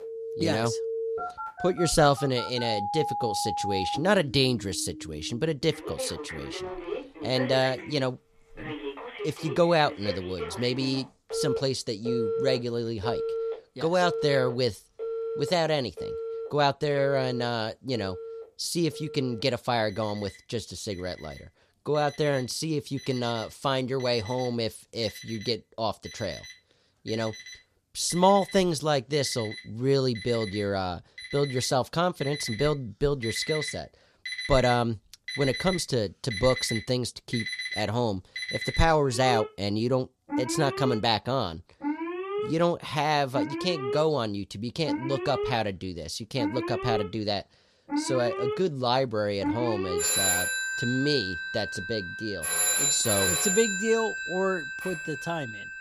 you yes. know put yourself in a, in a difficult situation not a dangerous situation but a difficult situation and uh you know if you go out into the woods maybe some place that you regularly hike yes. go out there with without anything go out there and uh you know see if you can get a fire going with just a cigarette lighter go out there and see if you can uh find your way home if if you get off the trail you know small things like this will really build your uh build your self-confidence and build build your skill set but um, when it comes to, to books and things to keep at home if the power is out and you don't it's not coming back on you don't have you can't go on youtube you can't look up how to do this you can't look up how to do that so a, a good library at home is uh, to me that's a big deal it's so it's a big deal or put the time in